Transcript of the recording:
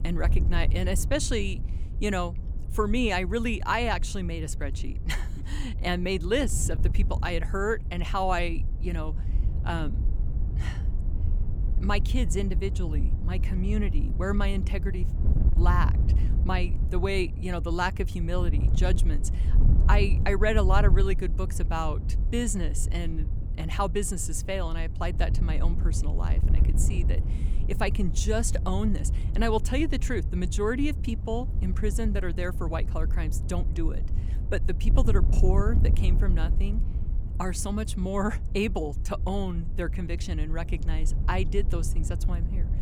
and recognize, and especially, you know, for me, I really, I actually made a spreadsheet hmm. and made lists of the people I had hurt and how I, you know, um, my kids individually, my community, where my integrity lacked, my the way, you know, the lack of humility, judgments. I, I read a lot of really good books about business and, and how businesses fail, and I applied that to my own personal life. And mm-hmm. I could see that if I can just own this, and I will tell you the truth the majority of people in prison that are there for white collar crimes don't do it. But the people that are poor, that came from nothing, are so much more able to own their conviction and recognize, I did those things. That's why I'm here.